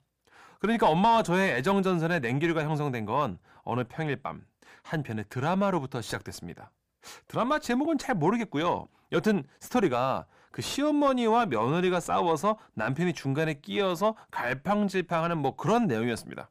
그러니까 엄마와 저의 애정전선의 냉길류가 형성된 건 어느 평일 밤한 편의 드라마로부터 시작됐습니다. 드라마 제목은 잘 모르겠고요. 여튼 스토리가... 그 시어머니와 며느리가 싸워서 남편이 중간에 끼어서 갈팡질팡하는 뭐 그런 내용이었습니다.